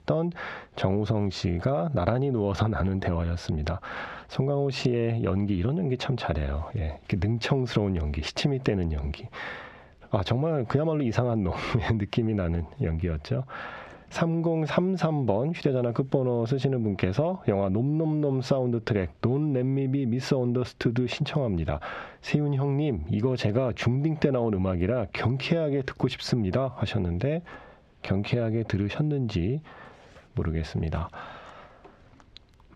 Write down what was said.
정우성씨가 나란히 누워서 나눈 대화였습니다 송강호씨의 연기 이런 연기 참 잘해요 예. 능청스러운 연기 시치미 떼는 연기 아 정말 그야말로 이상한 놈의 느낌이 나는 연기였죠. 3033번 휴대전화 끝번호 쓰시는 분께서 영화 놈놈놈 사운드 트랙 Don't Let Me Be Misunderstood 신청합니다. 세윤 형님 이거 제가 중딩 때 나온 음악이라 경쾌하게 듣고 싶습니다 하셨는데 경쾌하게 들으셨는지 모르겠습니다.